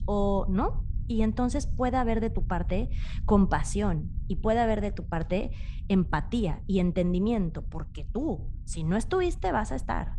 o no. Y entonces puede haber de tu parte compasión y puede haber de tu parte empatía y entendimiento porque tú... Si no estuviste, vas a estar